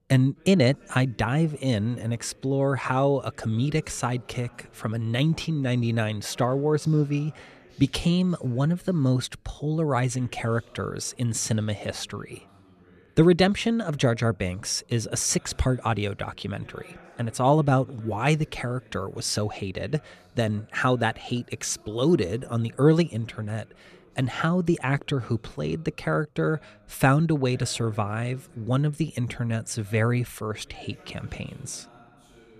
and in it, I dive in and explore how a comedic sidekick from a 1999 Star Wars movie became one of the most polarizing characters in cinema history. The Redemption of Jar Jar Banks is a six part audio documentary, and it's all about why the character was so hated, then how that hate exploded on the early internet, and how the actor who played the character found a way to survive one of the internet's very first hate campaigns.